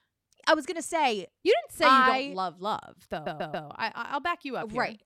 i was gonna say you didn't say i you don't love love though i i'll back you up right